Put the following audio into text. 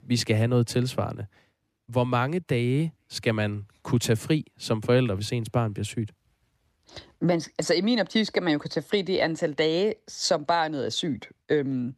vi skal have noget tilsvarende. Hvor mange dage skal man kunne tage fri som forældre, hvis ens barn bliver sygt? Men altså i min optik skal man jo kunne tage fri det antal dage som barnet er sygt. Um